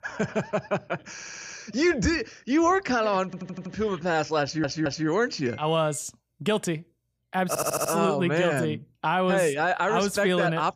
you did. You were kind of on Puma Pass last year, weren't you? I was guilty. Absolutely oh, guilty. I was. Hey, I, I respect I was feeling that it.